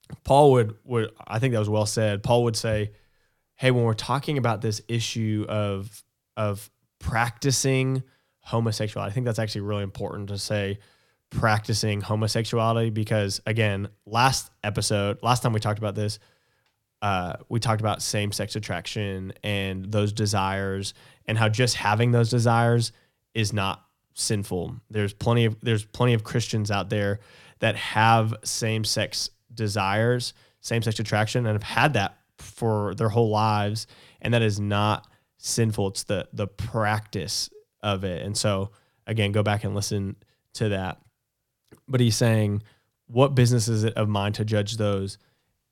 Paul would would I think that was well said Paul would say hey when we're talking about this issue of of Practicing homosexuality, I think that's actually really important to say. Practicing homosexuality, because again, last episode, last time we talked about this, uh, we talked about same sex attraction and those desires, and how just having those desires is not sinful. There's plenty of there's plenty of Christians out there that have same sex desires, same sex attraction, and have had that for their whole lives, and that is not sinful it's the the practice of it and so again go back and listen to that but he's saying what business is it of mine to judge those